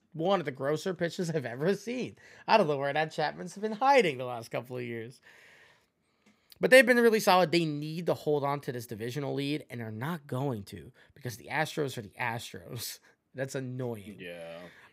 one of the grosser pitches I've ever seen. I don't know where that Chapman's been hiding the last couple of years. But they've been really solid. They need to hold on to this divisional lead, and they're not going to because the Astros are the Astros. That's annoying. Yeah. Uh,